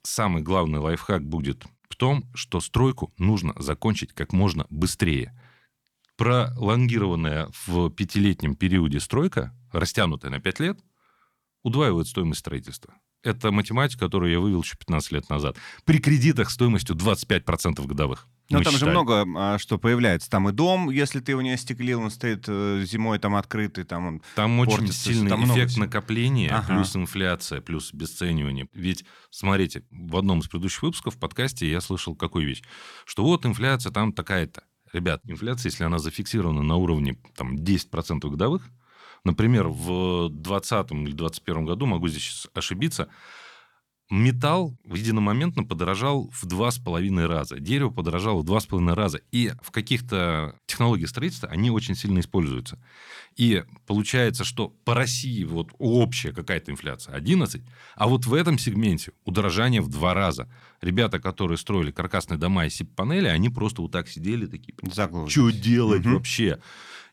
самый главный лайфхак будет в том, что стройку нужно закончить как можно быстрее. Пролонгированная в пятилетнем периоде стройка, растянутая на пять лет, удваивает стоимость строительства. Это математика, которую я вывел еще 15 лет назад. При кредитах стоимостью 25% годовых. Но там считаем. же много что появляется. Там и дом, если ты его не остеклил, он стоит зимой там открытый. Там, там очень сильный там много. эффект накопления, ага. плюс инфляция, плюс обесценивание. Ведь смотрите, в одном из предыдущих выпусков в подкасте я слышал какую вещь, что вот инфляция там такая-то ребят, инфляция, если она зафиксирована на уровне там, 10% годовых, например, в 2020 или 2021 году, могу здесь ошибиться, металл в единомоментно подорожал в 2,5 раза, дерево подорожало в 2,5 раза, и в каких-то технологиях строительства они очень сильно используются. И получается, что по России вот общая какая-то инфляция 11, А вот в этом сегменте удорожание в два раза. Ребята, которые строили каркасные дома и сип-панели, они просто вот так сидели, такие, что делать вообще?